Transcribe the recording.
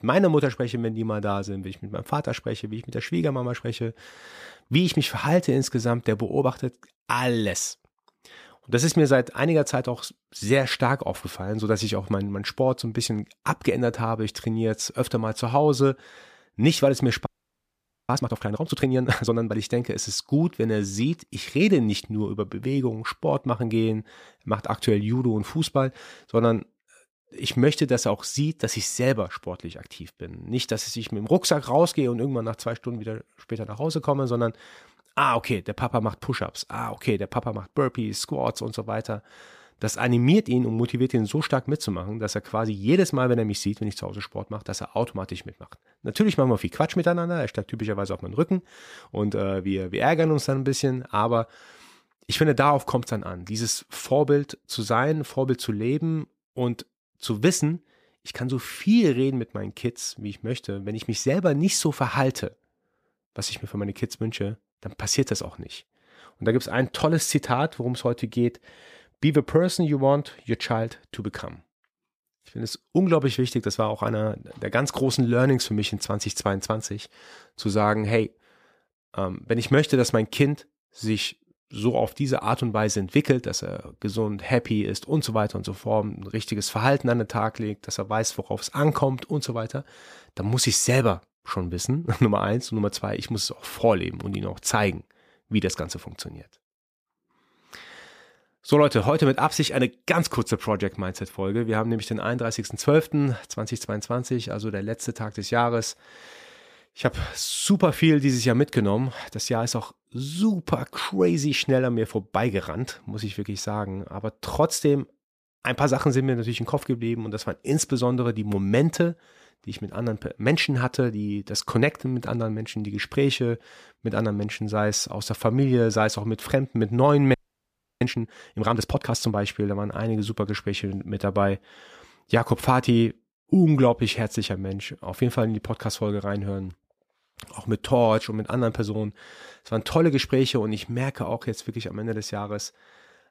meiner Mutter spreche, wenn die mal da sind, wie ich mit meinem Vater spreche, wie ich mit der Schwiegermama spreche, wie ich mich verhalte insgesamt, der beobachtet alles. Und das ist mir seit einiger Zeit auch sehr stark aufgefallen, so dass ich auch meinen, meinen Sport so ein bisschen abgeändert habe. Ich trainiere jetzt öfter mal zu Hause. Nicht, weil es mir Spaß macht, auf kleinen Raum zu trainieren, sondern weil ich denke, es ist gut, wenn er sieht, ich rede nicht nur über Bewegung, Sport machen gehen, er macht aktuell Judo und Fußball, sondern ich möchte, dass er auch sieht, dass ich selber sportlich aktiv bin. Nicht, dass ich mit dem Rucksack rausgehe und irgendwann nach zwei Stunden wieder später nach Hause komme, sondern Ah, okay, der Papa macht Push-Ups, ah, okay, der Papa macht Burpees, Squats und so weiter. Das animiert ihn und motiviert ihn so stark mitzumachen, dass er quasi jedes Mal, wenn er mich sieht, wenn ich zu Hause Sport mache, dass er automatisch mitmacht. Natürlich machen wir viel Quatsch miteinander, er steigt typischerweise auf meinen Rücken und äh, wir, wir ärgern uns dann ein bisschen, aber ich finde, darauf kommt es dann an, dieses Vorbild zu sein, Vorbild zu leben und zu wissen, ich kann so viel reden mit meinen Kids, wie ich möchte, wenn ich mich selber nicht so verhalte, was ich mir für meine Kids wünsche dann passiert das auch nicht. Und da gibt es ein tolles Zitat, worum es heute geht. Be the person you want your child to become. Ich finde es unglaublich wichtig, das war auch einer der ganz großen Learnings für mich in 2022, zu sagen, hey, ähm, wenn ich möchte, dass mein Kind sich so auf diese Art und Weise entwickelt, dass er gesund, happy ist und so weiter und so fort, ein richtiges Verhalten an den Tag legt, dass er weiß, worauf es ankommt und so weiter, dann muss ich selber schon wissen. Nummer eins. Und Nummer zwei, ich muss es auch vorleben und ihnen auch zeigen, wie das Ganze funktioniert. So Leute, heute mit Absicht eine ganz kurze Project Mindset Folge. Wir haben nämlich den 31.12.2022, also der letzte Tag des Jahres. Ich habe super viel dieses Jahr mitgenommen. Das Jahr ist auch super crazy schnell an mir vorbeigerannt, muss ich wirklich sagen. Aber trotzdem, ein paar Sachen sind mir natürlich im Kopf geblieben und das waren insbesondere die Momente die ich mit anderen Menschen hatte, die das Connecten mit anderen Menschen, die Gespräche mit anderen Menschen, sei es aus der Familie, sei es auch mit Fremden, mit neuen Menschen im Rahmen des Podcasts zum Beispiel. Da waren einige super Gespräche mit dabei. Jakob Fati, unglaublich herzlicher Mensch. Auf jeden Fall in die Podcast-Folge reinhören. Auch mit Torch und mit anderen Personen. Es waren tolle Gespräche und ich merke auch jetzt wirklich am Ende des Jahres